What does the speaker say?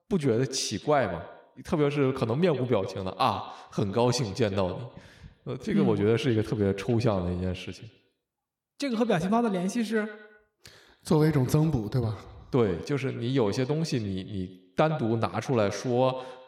不觉得奇怪吗？特别是可能面无表情的啊，很高兴见到你，呃，这个我觉得是一个特别抽象的一件事情。嗯这个和表情包的联系是作为一种增补，对吧？对，就是你有一些东西你，你你单独拿出来说